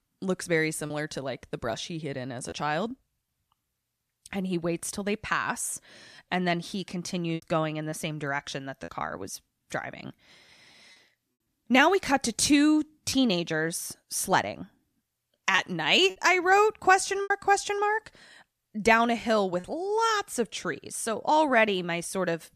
looks very similar to like the brush he hid in as a child and he waits till they pass and then he continues going in the same direction that the car was driving. Now we cut to two teenagers sledding. At night I wrote question mark, question mark, down a hill with lots of trees. So already my sort of